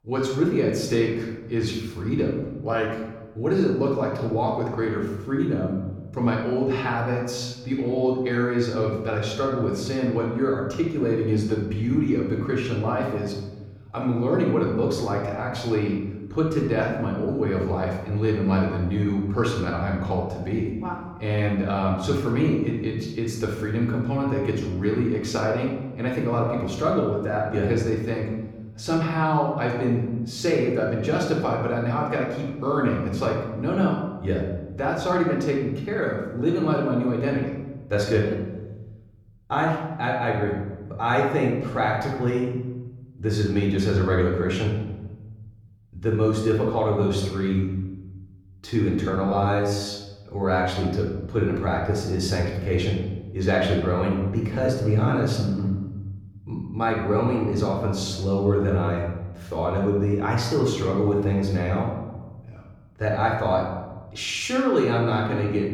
what's really at stake is freedom. Like, what does it look like to walk with greater freedom from my old habits, the old areas of that I struggle with sin? What you're articulating is the beauty of the Christian life is. I'm learning what it looks like to actually put to death my old way of life and live in light of the new person that I'm called to be. Wow! And um, so for me, it's it, it's the freedom component that gets really exciting, and I think a lot of people struggle with that because yeah. they think somehow I've been saved, I've been justified, but I, now I've got to keep earning. It's like no, no, yeah, that's already been taken care of. Live in light of my new identity. That's good. But- I, I I agree. I think practically. This is me just as a regular Christian. The most difficult of those three to internalize or actually to put into practice is sanctification, is actually growing. Because to be mm-hmm. honest, mm-hmm. my growing is often slower than I thought it would be. I still struggle with things now yeah. that I thought surely I'm not going to get